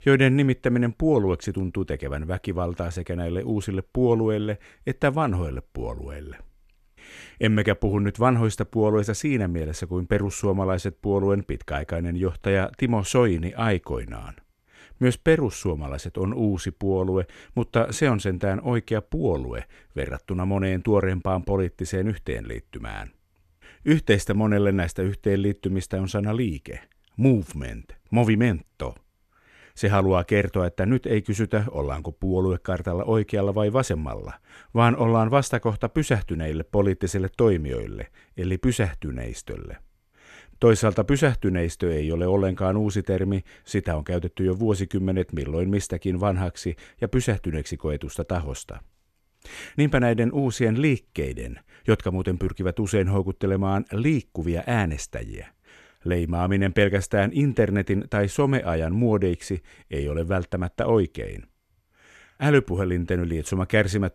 joiden nimittäminen puolueeksi tuntuu tekevän väkivaltaa sekä näille uusille puolueille että vanhoille puolueille. Emmekä puhu nyt vanhoista puolueista siinä mielessä kuin perussuomalaiset puolueen pitkäaikainen johtaja Timo Soini aikoinaan. Myös perussuomalaiset on uusi puolue, mutta se on sentään oikea puolue verrattuna moneen tuoreempaan poliittiseen yhteenliittymään. Yhteistä monelle näistä yhteenliittymistä on sana liike, movement, movimento. Se haluaa kertoa, että nyt ei kysytä, ollaanko puoluekartalla oikealla vai vasemmalla, vaan ollaan vastakohta pysähtyneille poliittisille toimijoille, eli pysähtyneistölle. Toisaalta pysähtyneistö ei ole ollenkaan uusi termi, sitä on käytetty jo vuosikymmenet milloin mistäkin vanhaksi ja pysähtyneeksi koetusta tahosta. Niinpä näiden uusien liikkeiden, jotka muuten pyrkivät usein houkuttelemaan liikkuvia äänestäjiä. Leimaaminen pelkästään internetin tai someajan muodeiksi ei ole välttämättä oikein. Älypuhelinten ylietsoma